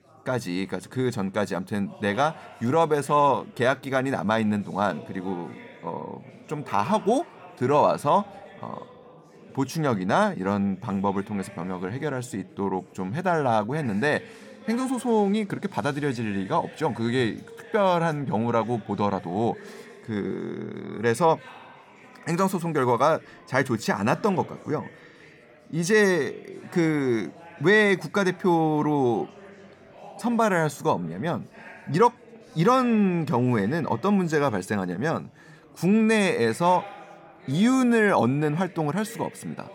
그전까지 아무튼 내가 유럽에서 계약기간이 남아있는 동안 그리고 어, 좀다 하고 들어와서 어, 보충역이나 이런 방법을 통해서 병역을 해결할 수 있도록 좀 해달라고 했는데 행정소송이 그렇게 받아들여질 리가 없죠 그게 특별한 경우라고 보더라도 그 그래서 행정소송 결과가 잘 좋지 않았던 것 같고요 이제 그왜 국가대표로 선발을 할 수가 없냐면 이런 경우에는 어떤 문제가 발생하냐면 국내에서 이윤을 얻는 활동을 할 수가 없습니다.